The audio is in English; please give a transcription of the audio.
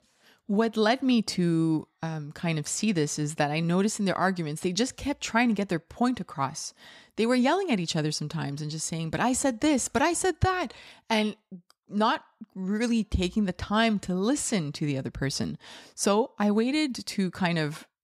What led me to um, kind of see this is that I noticed in their arguments they just kept trying to get their point across. They were yelling at each other sometimes and just saying, "But I said this," "But I said that," and. Not really taking the time to listen to the other person. So I waited to kind of